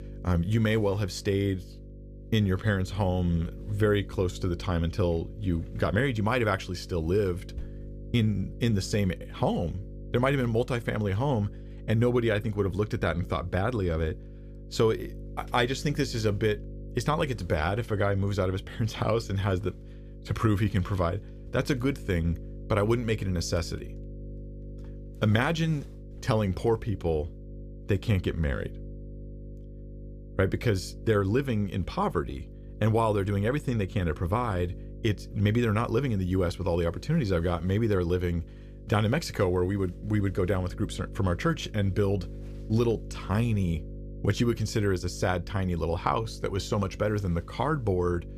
Um, you may well have stayed in your parents' home very close to the time until you got married. You might have actually still lived in in the same home. There might have been a multifamily home, and nobody, I think, would have looked at that and thought badly of it. So it, I just think this is a bit. It's not like it's bad if a guy moves out of his parents' house and has the to prove he can provide. That's a good thing, but I wouldn't make it a necessity. Imagine telling poor people they can't get married. Right? Because they're living in poverty. And while they're doing everything they can to provide, it's maybe they're not living in the US with all the opportunities I've got. Maybe they're living down in Mexico where we would we would go down with groups from our church and build little tiny what you would consider as a sad tiny little house that was so much better than the cardboard